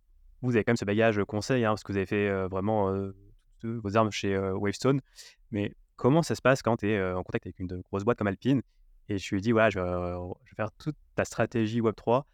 vous avez quand même ce bagage conseil, hein, parce que vous avez fait euh, vraiment euh, vos armes chez euh, WaveStone. Mais comment ça se passe quand tu es en contact avec une, de, une grosse boîte comme Alpine et je lui dis ouais, voilà, euh, je vais faire toute ta stratégie Web3